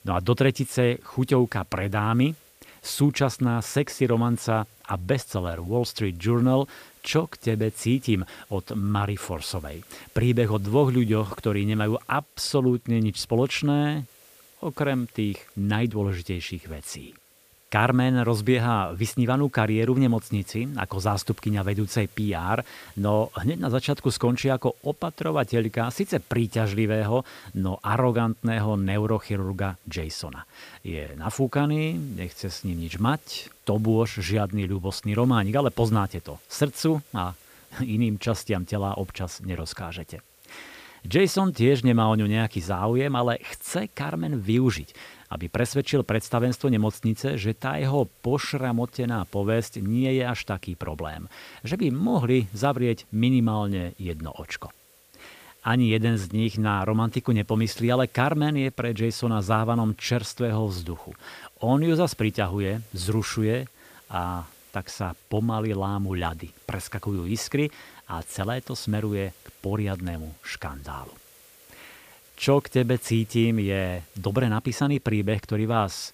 No a do tretice chuťovka pre dámy, súčasná sexy romanca a bestseller Wall Street Journal Čo k tebe cítim od Mary Forsovej. Príbeh o dvoch ľuďoch, ktorí nemajú absolútne nič spoločné, okrem tých najdôležitejších vecí. Carmen rozbieha vysnívanú kariéru v nemocnici ako zástupkyňa vedúcej PR, no hneď na začiatku skončí ako opatrovateľka síce príťažlivého, no arogantného neurochirurga Jasona. Je nafúkaný, nechce s ním nič mať, to bôž žiadny ľubostný románik, ale poznáte to srdcu a iným častiam tela občas nerozkážete. Jason tiež nemá o ňu nejaký záujem, ale chce Carmen využiť, aby presvedčil predstavenstvo nemocnice, že tá jeho pošramotená povesť nie je až taký problém, že by mohli zavrieť minimálne jedno očko. Ani jeden z nich na romantiku nepomyslí, ale Carmen je pre Jasona závanom čerstvého vzduchu. On ju zaspriťahuje, zrušuje a tak sa pomaly lámu ľady, preskakujú iskry a celé to smeruje k poriadnemu škandálu. Čo k tebe cítim je dobre napísaný príbeh, ktorý vás